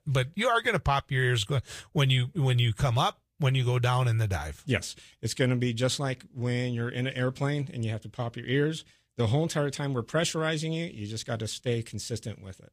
But you are going to pop your ears when you when you come up. When you go down in the dive, yes. It's going to be just like when you're in an airplane and you have to pop your ears. The whole entire time we're pressurizing you, you just got to stay consistent with